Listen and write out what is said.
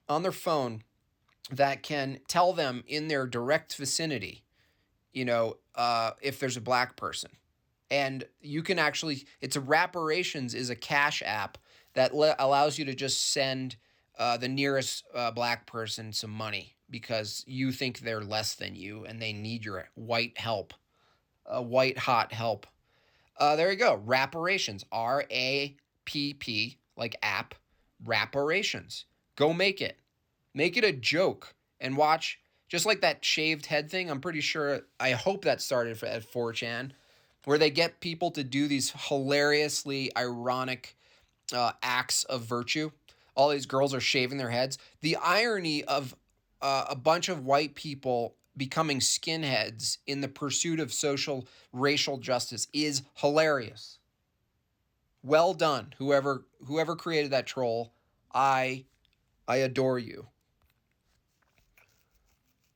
on their phone that can tell them in their direct vicinity, you know, uh, if there's a black person, and you can actually. It's a Reparations is a cash app that le- allows you to just send. Uh, the nearest uh, black person some money because you think they're less than you and they need your white help, uh, white hot help. Uh, there you go. Reparations, R A P P, like app. Reparations, Go make it. Make it a joke and watch, just like that shaved head thing. I'm pretty sure, I hope that started for, at 4chan, where they get people to do these hilariously ironic uh, acts of virtue. All these girls are shaving their heads. The irony of uh, a bunch of white people becoming skinheads in the pursuit of social racial justice is hilarious. Well done whoever whoever created that troll. I I adore you.